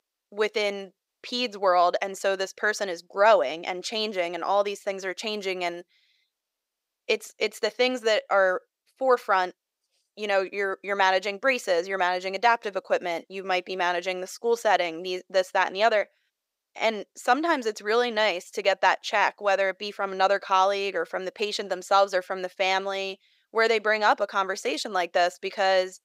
within ped's world and so this person is growing and changing and all these things are changing and it's it's the things that are forefront you know you're you're managing braces you're managing adaptive equipment you might be managing the school setting these this that and the other and sometimes it's really nice to get that check whether it be from another colleague or from the patient themselves or from the family where they bring up a conversation like this because